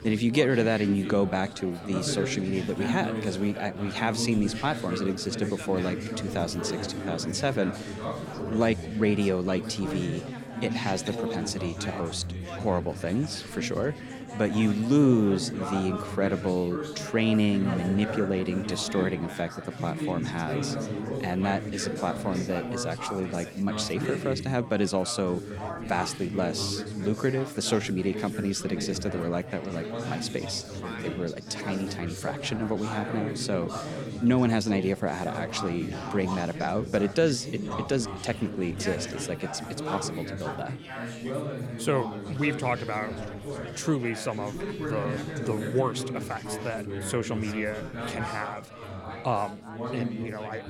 that if you get rid of that and you go back to the social media that we had because we we have seen these platforms that existed before like 2006 2007 like radio like tv it has the propensity to host horrible things for sure but you lose the incredible training manipulating distorting effect that the platform has and that is a platform that is actually like much safer for us to have but is also vastly less lucrative the social media companies that existed that were like that were like myspace they were like they were a tiny tiny fraction of what we have now so no one has an idea for how to actually bring that about but it does it, it does technically exist it's like it's it's possible to build that so we've talked about truly some of the the worst effects that yeah. social media can have, um, and you know I